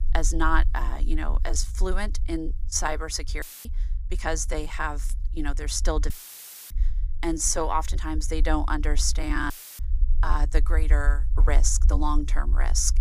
as not uh, you know as fluent in cybersecurity because they have you know they're still developing, and so oftentimes they don't understand uh, the greater risk, the long term risk